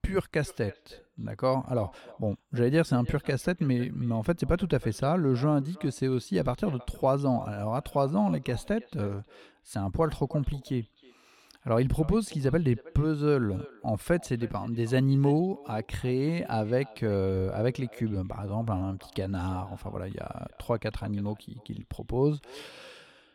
pur casse-tête. D'accord Alors, bon, j'allais dire c'est un pur casse-tête, mais, mais en fait c'est pas tout à fait ça. Le jeu indique que c'est aussi à partir de 3 ans. Alors à 3 ans, les casse-têtes, euh, c'est un poil trop compliqué. Alors il propose ce qu'ils appellent des puzzles. En fait, c'est des, des animaux à créer avec, euh, avec les cubes. Par exemple, un petit canard, enfin voilà, il y a 3-4 animaux qu'ils qui proposent